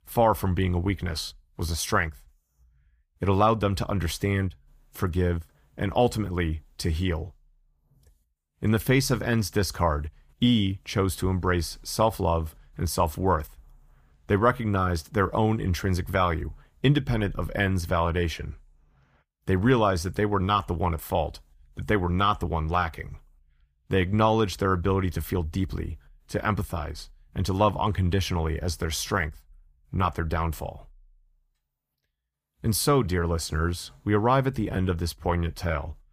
far from being a weakness, was a strength. It allowed them to understand, forgive, and ultimately to heal. In the face of N's discard, E chose to embrace self love and self worth. They recognized their own intrinsic value, independent of N's validation. They realized that they were not the one at fault. That they were not the one lacking. They acknowledged their ability to feel deeply to empathize and to love unconditionally as their strength, not their downfall. And so, dear listeners, we arrive at the end of this poignant tale,